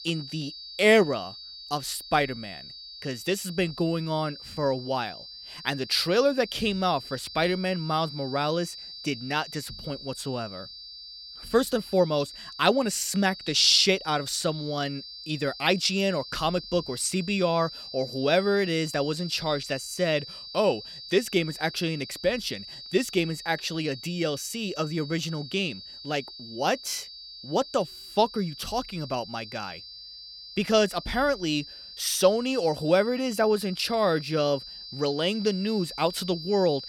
in the era of Spider Man because this has been going on for a while. And the trailer that came out for Spider Man Miles Morales did not disappoint whatsoever. First and foremost, I want to smack the shit out of someone either ign or comic book or cbr or whoever it is that was in charge that said oh this game is actually an expansion this game is actually a dlc of the original game like what what the fuck are you talking about my guy because apparently sony or whoever it is that was in charge of relaying the news out to the world